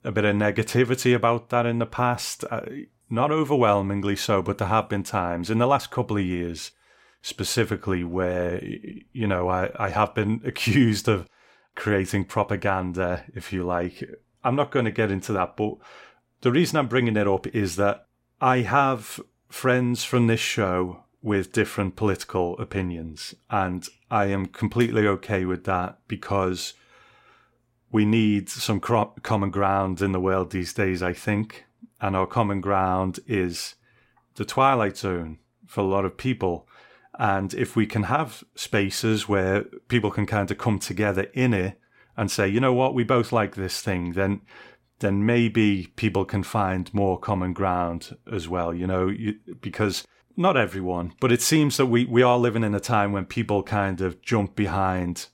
a bit of negativity about that in the past, uh, not overwhelmingly so, but there have been times in the last couple of years Specifically, where you know, I, I have been accused of creating propaganda, if you like. I'm not going to get into that, but the reason I'm bringing it up is that I have friends from this show with different political opinions, and I am completely okay with that because we need some cro- common ground in the world these days, I think, and our common ground is the Twilight Zone for a lot of people. And if we can have spaces where people can kind of come together in it and say, you know what, we both like this thing, then, then maybe people can find more common ground as well, you know, you, because not everyone, but it seems that we, we are living in a time when people kind of jump behind